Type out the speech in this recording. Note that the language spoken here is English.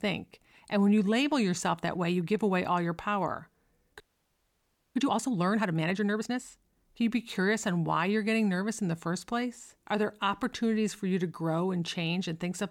And when you label yourself that way, you give away all your power. Could you also learn how to manage your nervousness? Can you be curious on why you're getting nervous in the first place? Are there opportunities for you to grow and change and think